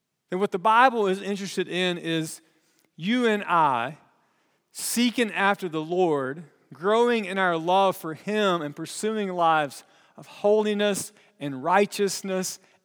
And what the Bible is interested in is you and I seeking after the Lord. Growing in our love for Him and pursuing lives of holiness and righteousness